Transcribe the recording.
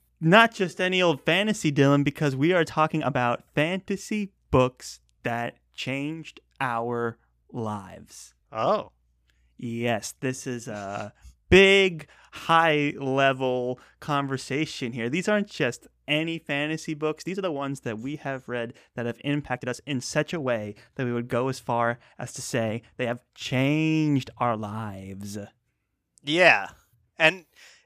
not just any old fantasy Dylan because we are talking about fantasy books that changed our lives oh yes this is a Big high level conversation here. These aren't just any fantasy books. These are the ones that we have read that have impacted us in such a way that we would go as far as to say they have changed our lives. Yeah. And